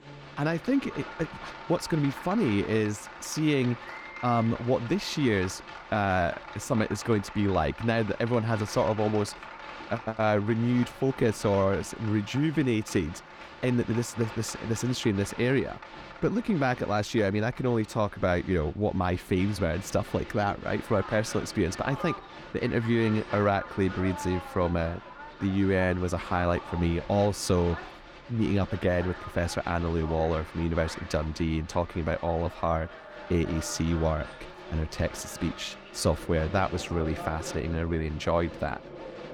and i think it, it, what's going to be funny is seeing um, what this year's uh, summit is going to be like now that everyone has a sort of almost. Uh, renewed focus or rejuvenated in this, this this this industry in this area, but looking back at last year, I mean, I can only talk about you know what my faves were and stuff like that, right, from my personal experience. But I think the interviewing Irakli Buridze from uh, the UN was a highlight for me. Also, meeting up again with Professor Anna Lou Waller from the University of Dundee and talking about all of her AEC work and her text to speech software that was really fascinating. And I really enjoyed that.